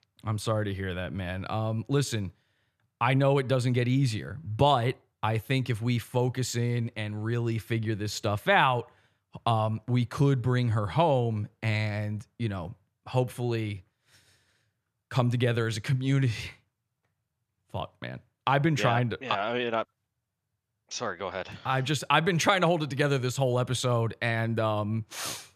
I'm sorry to hear that, man. Um listen, I know it doesn't get easier, but I think if we focus in and really figure this stuff out, um we could bring her home and, you know, hopefully come together as a community. Fuck, man. I've been yeah, trying to Yeah, I, I mean, I Sorry, go ahead. I've just I've been trying to hold it together this whole episode. And um